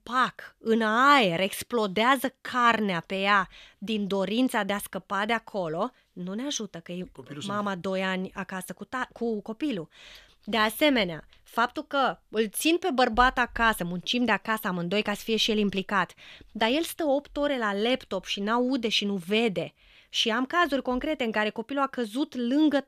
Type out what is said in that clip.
în aer, explodează carnea pe ea din dorința de a scăpa de acolo, nu ne ajută că e copilul mama doi ani acasă cu, ta- cu copilul. De asemenea, faptul că îl țin pe bărbat acasă, muncim de acasă amândoi ca să fie și el implicat, dar el stă 8 ore la laptop și n-aude și nu vede. Și am cazuri concrete în care copilul a căzut lângă